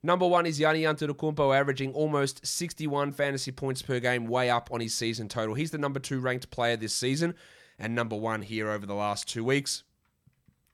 Number one is Yanni Antetokounmpo, averaging almost 61 fantasy points per game, way up on his season total. He's the number two ranked player this season, and number one here over the last two weeks.